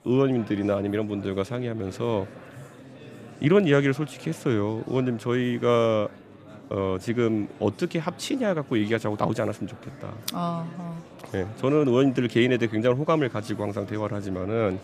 의원님들이나 아니면 이런 분들과 상의하면서 이런 이야기를 솔직히 했어요. 의원님, 저희가 어 지금 어떻게 합치냐 갖고 얘기하자고 나오지 않았으면 좋겠다. 아, 네, 저는 의원님들 개인에 대해 굉장히 호감을 가지고 항상 대화를 하지만은